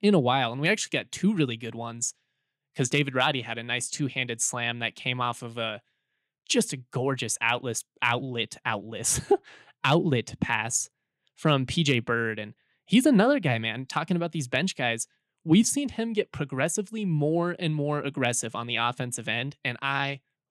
in a while, and we actually got two really good ones because David Roddy had a nice two-handed slam that came off of a. Just a gorgeous outlet, outlet, outlet, outlet pass from PJ Bird. And he's another guy, man. Talking about these bench guys, we've seen him get progressively more and more aggressive on the offensive end. And I